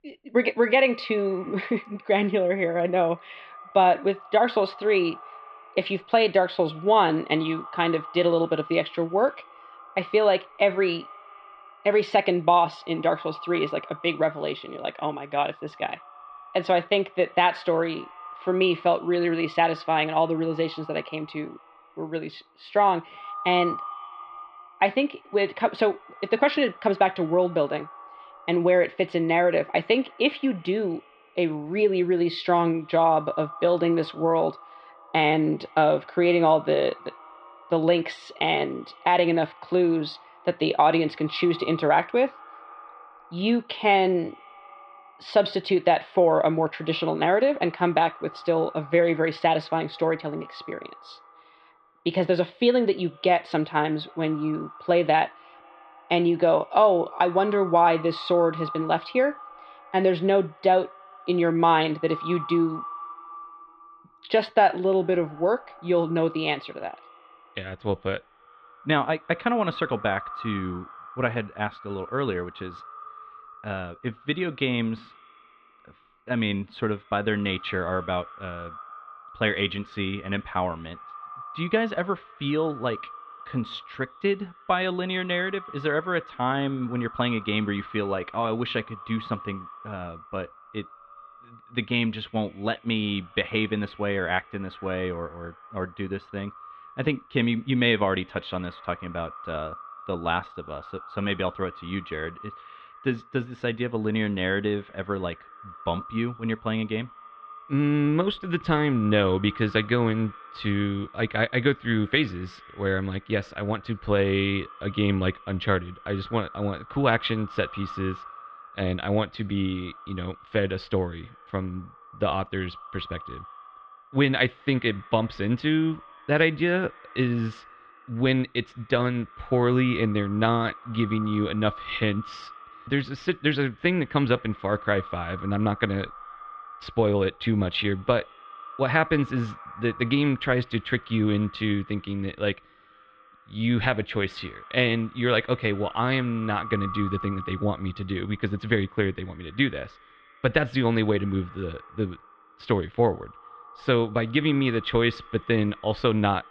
we're we're getting too granular here. I know, but with Dark Souls three if you've played dark souls 1 and you kind of did a little bit of the extra work i feel like every every second boss in dark souls 3 is like a big revelation you're like oh my god it's this guy and so i think that that story for me felt really really satisfying and all the realizations that i came to were really s- strong and i think with co- so if the question comes back to world building and where it fits in narrative i think if you do a really really strong job of building this world and of creating all the, the links and adding enough clues that the audience can choose to interact with, you can substitute that for a more traditional narrative and come back with still a very, very satisfying storytelling experience. Because there's a feeling that you get sometimes when you play that and you go, oh, I wonder why this sword has been left here. And there's no doubt in your mind that if you do. Just that little bit of work, you'll know the answer to that. Yeah, that's well put. Now, I, I kind of want to circle back to what I had asked a little earlier, which is uh, if video games, I mean, sort of by their nature, are about uh, player agency and empowerment, do you guys ever feel like constricted by a linear narrative? Is there ever a time when you're playing a game where you feel like, oh, I wish I could do something, uh, but the game just won't let me behave in this way or act in this way or or, or do this thing i think kim you, you may have already touched on this talking about uh, the last of us so, so maybe i'll throw it to you jared it, does, does this idea of a linear narrative ever like bump you when you're playing a game most of the time no because i go into like i, I go through phases where i'm like yes i want to play a game like uncharted i just want i want cool action set pieces and I want to be, you know, fed a story from the author's perspective. When I think it bumps into that idea is when it's done poorly and they're not giving you enough hints. There's a there's a thing that comes up in Far Cry Five, and I'm not gonna spoil it too much here. But what happens is that the game tries to trick you into thinking that like. You have a choice here. And you're like, okay, well, I am not going to do the thing that they want me to do because it's very clear that they want me to do this. But that's the only way to move the, the story forward. So, by giving me the choice, but then also not